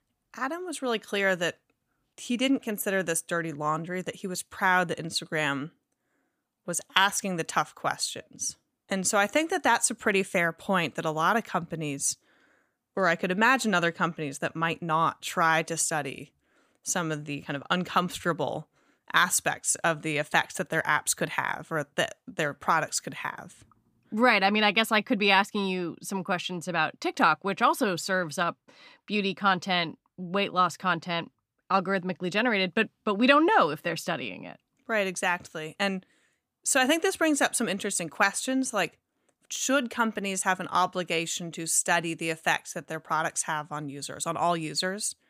adam was really clear that he didn't consider this dirty laundry, that he was proud that Instagram was asking the tough questions. And so I think that that's a pretty fair point that a lot of companies, or I could imagine other companies that might not try to study some of the kind of uncomfortable aspects of the effects that their apps could have or that their products could have. Right. I mean, I guess I could be asking you some questions about TikTok, which also serves up beauty content, weight loss content algorithmically generated but but we don't know if they're studying it. Right, exactly. And so I think this brings up some interesting questions like should companies have an obligation to study the effects that their products have on users, on all users?